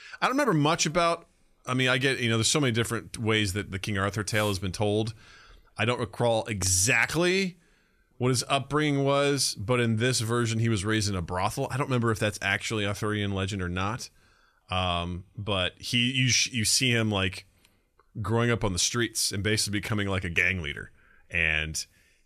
remember much about. I mean, I get you know, there's so many different ways that the King Arthur tale has been told. I don't recall exactly what his upbringing was but in this version he was raised in a brothel i don't remember if that's actually a Thurian legend or not um, but he you, sh- you see him like growing up on the streets and basically becoming like a gang leader and